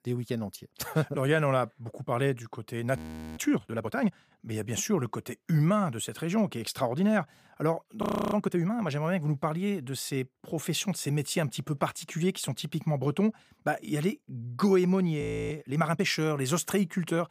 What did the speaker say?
des week-ends entiers. Loriane, on a beaucoup parlé du côté nature de la Bretagne. Mais il y a bien sûr le côté humain de cette région qui est extraordinaire. Alors dans le côté humain, moi j'aimerais bien que vous nous parliez de ces professions, de ces métiers un petit peu particuliers qui sont typiquement bretons. Bah, il y a les goémoniers, les marins-pêcheurs, les ostréiculteurs.